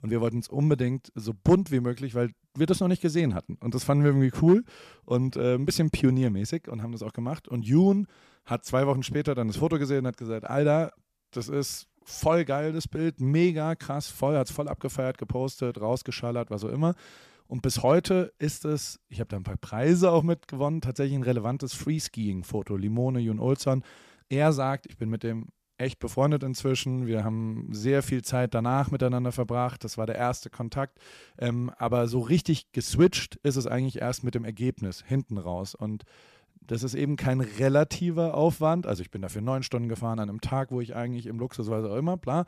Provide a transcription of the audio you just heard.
Und wir wollten es unbedingt so bunt wie möglich, weil wir das noch nicht gesehen hatten. Und das fanden wir irgendwie cool und äh, ein bisschen pioniermäßig und haben das auch gemacht. Und Jun hat zwei Wochen später dann das Foto gesehen und hat gesagt, Alter, das ist voll geil, das Bild. Mega krass, voll, hat es voll abgefeiert, gepostet, rausgeschallert, was auch so immer. Und bis heute ist es, ich habe da ein paar Preise auch mitgewonnen, tatsächlich ein relevantes Free-Skiing-Foto. Limone, Jun Olsson. Er sagt, ich bin mit dem echt befreundet inzwischen. Wir haben sehr viel Zeit danach miteinander verbracht. Das war der erste Kontakt. Ähm, aber so richtig geswitcht ist es eigentlich erst mit dem Ergebnis hinten raus. Und das ist eben kein relativer Aufwand, also ich bin dafür neun Stunden gefahren an einem Tag, wo ich eigentlich im Luxusweise auch immer, bla,